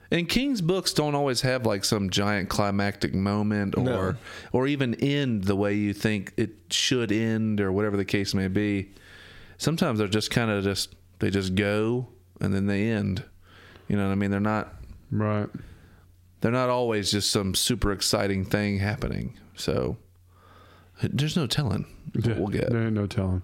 and king's books don't always have like some giant climactic moment or no. or even end the way you think it should end or whatever the case may be sometimes they're just kind of just they just go and then they end you know what i mean they're not right they're not always just some super exciting thing happening so there's no telling that we'll get there ain't no telling